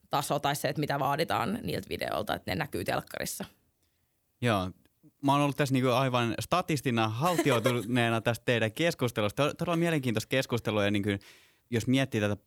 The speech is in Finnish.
taso tai se, että mitä vaaditaan niiltä videoilta, että ne näkyy telkkarissa. Jaa. Mä oon ollut tässä niin aivan statistina haltioituneena tästä teidän keskustelusta. Tämä on todella mielenkiintoista keskustelua, ja niin kuin, jos miettii tätä